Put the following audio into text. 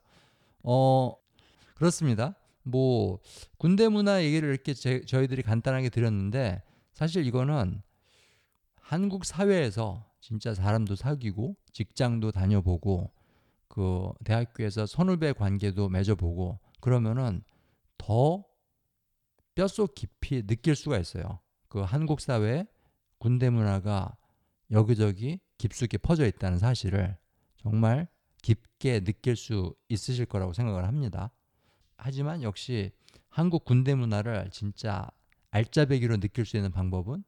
어. 그렇습니다. 뭐 군대 문화 얘기를 이렇게 제, 저희들이 간단하게 드렸는데 사실 이거는 한국 사회에서 진짜 사람도 사귀고 직장도 다녀보고 그 대학교에서 선후배 관계도 맺어 보고 그러면은 더뼛속 깊이 느낄 수가 있어요. 그 한국 사회 군대 문화가 여기저기 깊숙이 퍼져 있다는 사실을 정말 깊게 느낄 수 있으실 거라고 생각을 합니다. 하지만 역시 한국 군대 문화를 진짜 알짜배기로 느낄 수 있는 방법은